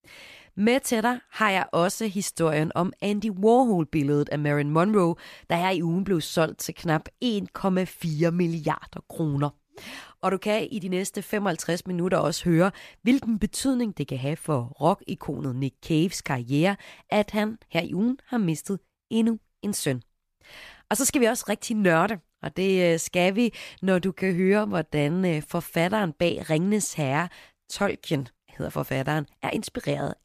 Med til dig har jeg også historien om Andy Warhol-billedet af Marilyn Monroe, der her i ugen blev solgt til knap 1,4 milliarder kroner. Og du kan i de næste 55 minutter også høre, hvilken betydning det kan have for rock-ikonet Nick Caves karriere, at han her i ugen har mistet endnu en søn. Og så skal vi også rigtig nørde, og det skal vi, når du kan høre, hvordan forfatteren bag ringnes Herre, Tolkien, hedder forfatteren, er inspireret